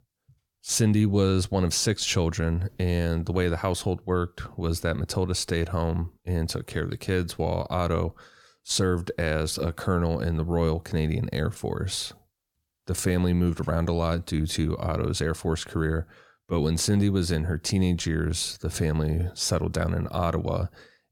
Cindy was one of six children, and the way the household worked was that Matilda stayed home and took care of the kids while Otto served as a colonel in the Royal Canadian Air Force. The family moved around a lot due to Otto's Air Force career but when Cindy was in her teenage years the family settled down in Ottawa